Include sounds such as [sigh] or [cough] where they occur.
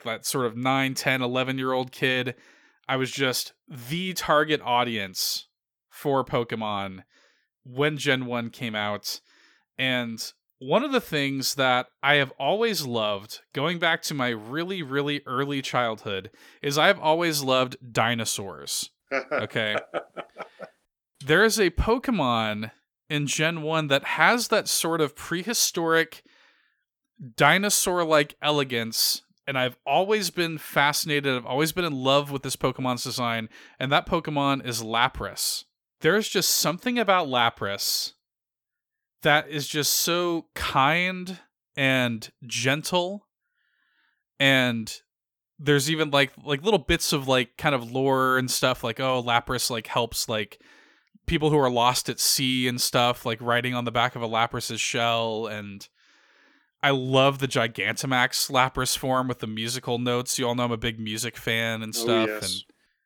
that sort of 9, 10, 11 year old kid. I was just the target audience. For Pokemon when Gen 1 came out. And one of the things that I have always loved, going back to my really, really early childhood, is I've always loved dinosaurs. Okay. [laughs] there is a Pokemon in Gen 1 that has that sort of prehistoric dinosaur like elegance. And I've always been fascinated, I've always been in love with this Pokemon's design. And that Pokemon is Lapras. There's just something about Lapras that is just so kind and gentle, and there's even like like little bits of like kind of lore and stuff like oh Lapras like helps like people who are lost at sea and stuff like riding on the back of a Lapras shell and I love the Gigantamax Lapras form with the musical notes. You all know I'm a big music fan and stuff, oh, yes. and